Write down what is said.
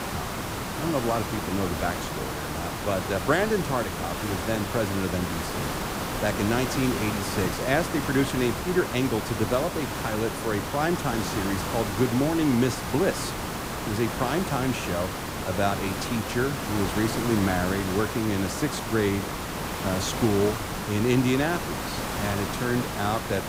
I don't know if a lot of people know the backstory or not, but uh, Brandon Tardikoff, who was then president of NBC. Back in 1986, asked a producer named Peter Engel to develop a pilot for a primetime series called Good Morning Miss Bliss. It was a primetime show about a teacher who was recently married working in a sixth grade uh, school in Indianapolis. And it turned out that